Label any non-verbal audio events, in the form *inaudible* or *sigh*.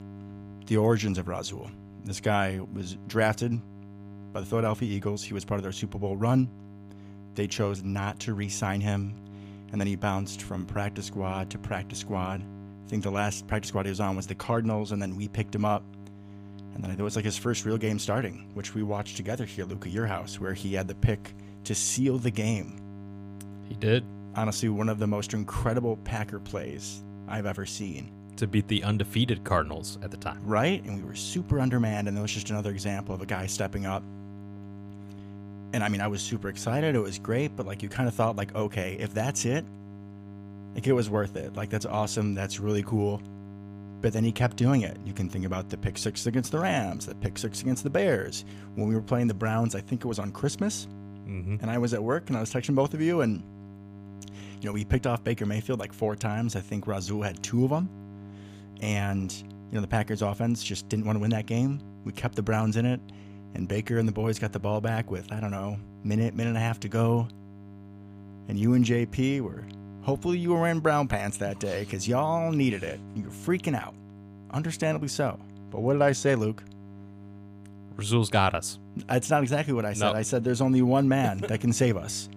the origins of Rasul. This guy was drafted by the Philadelphia Eagles. He was part of their Super Bowl run. They chose not to re sign him. And then he bounced from practice squad to practice squad. Think the last practice squad he was on was the Cardinals and then we picked him up and then it was like his first real game starting, which we watched together here, Luca Your house where he had the pick to seal the game. He did honestly one of the most incredible Packer plays I've ever seen to beat the undefeated Cardinals at the time right and we were super undermanned and that was just another example of a guy stepping up. and I mean I was super excited. it was great, but like you kind of thought like okay, if that's it, like it was worth it. Like that's awesome. That's really cool. But then he kept doing it. You can think about the pick six against the Rams, the pick six against the Bears. When we were playing the Browns, I think it was on Christmas, mm-hmm. and I was at work and I was texting both of you. And you know we picked off Baker Mayfield like four times. I think Razul had two of them. And you know the Packers offense just didn't want to win that game. We kept the Browns in it, and Baker and the boys got the ball back with I don't know minute, minute and a half to go. And you and JP were. Hopefully you were in brown pants that day cuz y'all needed it. You're freaking out. Understandably so. But what did I say, Luke? razul has got us. It's not exactly what I said. Nope. I said there's only one man *laughs* that can save us,